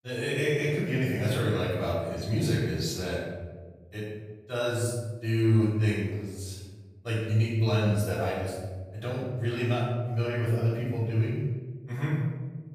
it, it, it could be anything that's what i really like about his music is that it does do things like unique blends that i just i don't really am not familiar with other people doing hmm